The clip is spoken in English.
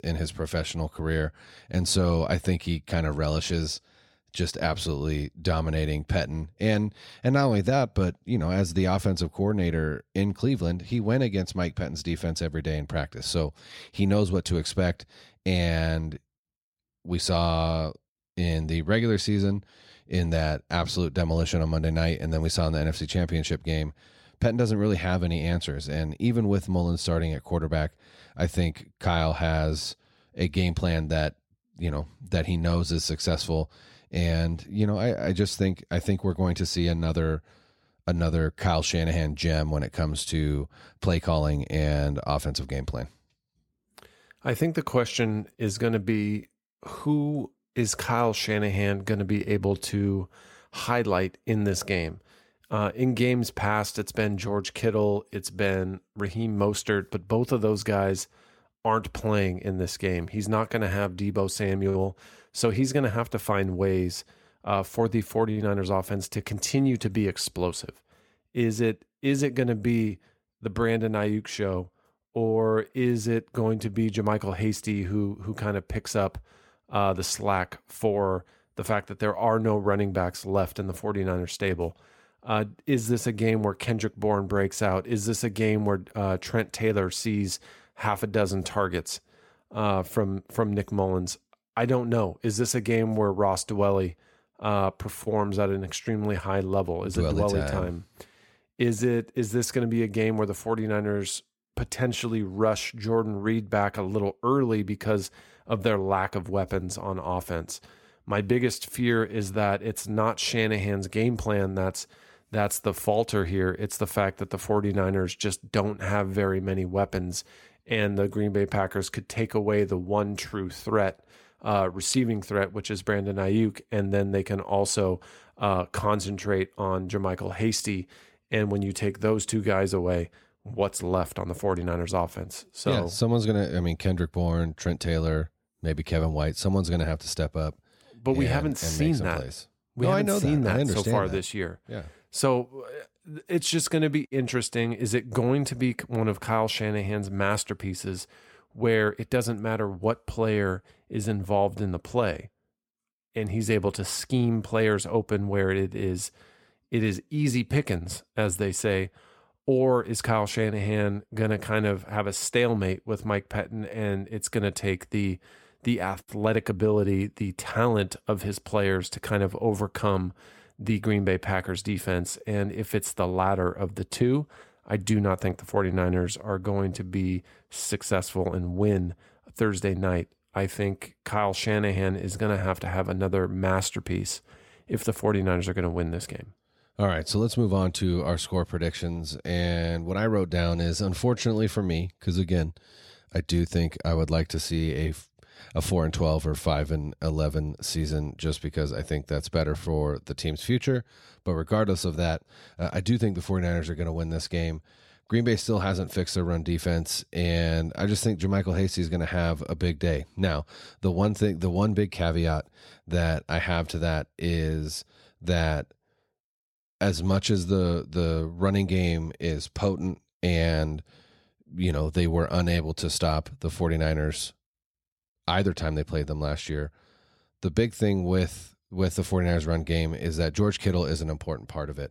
in his professional career, and so I think he kind of relishes just absolutely dominating Pettin and and not only that but you know as the offensive coordinator in Cleveland he went against Mike Pettin's defense every day in practice so he knows what to expect and we saw in the regular season in that absolute demolition on Monday night and then we saw in the NFC Championship game Pettin doesn't really have any answers and even with Mullen starting at quarterback I think Kyle has a game plan that you know that he knows is successful and, you know, I, I just think, I think we're going to see another, another Kyle Shanahan gem when it comes to play calling and offensive game plan. I think the question is going to be who is Kyle Shanahan going to be able to highlight in this game, uh, in games past it's been George Kittle. It's been Raheem Mostert, but both of those guys aren't playing in this game. He's not going to have Debo Samuel. So he's going to have to find ways uh, for the 49ers offense to continue to be explosive. Is it is it going to be the Brandon Ayuk Show or is it going to be jamichael Hasty who who kind of picks up uh, the slack for the fact that there are no running backs left in the 49ers stable? Uh, is this a game where Kendrick Bourne breaks out? Is this a game where uh, Trent Taylor sees Half a dozen targets uh, from from Nick Mullins. I don't know. Is this a game where Ross Dwelly uh, performs at an extremely high level? Is it Dwelly, Dwelly time. time? Is it is this gonna be a game where the 49ers potentially rush Jordan Reed back a little early because of their lack of weapons on offense? My biggest fear is that it's not Shanahan's game plan that's that's the falter here. It's the fact that the 49ers just don't have very many weapons and the green Bay Packers could take away the one true threat uh, receiving threat, which is Brandon Ayuk, And then they can also uh, concentrate on Jermichael hasty. And when you take those two guys away, what's left on the 49ers offense. So yeah, someone's going to, I mean, Kendrick Bourne, Trent Taylor, maybe Kevin white, someone's going to have to step up, but we and, haven't, and seen, that. We no, haven't I know seen that. We haven't seen that so far that. this year. Yeah. So it's just going to be interesting. Is it going to be one of Kyle Shanahan's masterpieces, where it doesn't matter what player is involved in the play, and he's able to scheme players open where it is, it is easy pickings, as they say? Or is Kyle Shanahan going to kind of have a stalemate with Mike Petton and it's going to take the, the athletic ability, the talent of his players to kind of overcome? The Green Bay Packers defense. And if it's the latter of the two, I do not think the 49ers are going to be successful and win Thursday night. I think Kyle Shanahan is going to have to have another masterpiece if the 49ers are going to win this game. All right. So let's move on to our score predictions. And what I wrote down is unfortunately for me, because again, I do think I would like to see a a 4 and 12 or 5 and 11 season just because I think that's better for the team's future but regardless of that I do think the 49ers are going to win this game. Green Bay still hasn't fixed their run defense and I just think Jermichael Hasty's is going to have a big day. Now, the one thing the one big caveat that I have to that is that as much as the the running game is potent and you know, they were unable to stop the 49ers either time they played them last year the big thing with with the 49ers run game is that George Kittle is an important part of